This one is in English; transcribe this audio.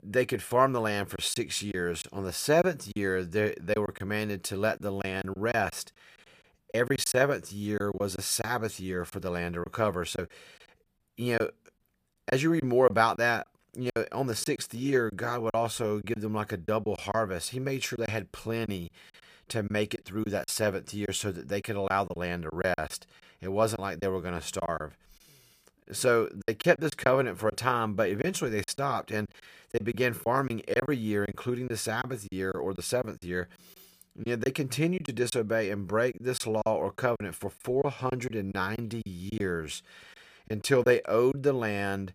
they could farm the land for six years. On the seventh year, they were commanded to let the land rest. Every seventh year was a Sabbath year for the land to recover. So, you know, as you read more about that, you know, on the sixth year, God would also give them like a double harvest. He made sure they had plenty to make it through that seventh year so that they could allow the land to rest. It wasn't like they were going to starve. So they kept this covenant for a time but eventually they stopped and they began farming every year including the sabbath year or the 7th year. And yet they continued to disobey and break this law or covenant for 490 years until they owed the land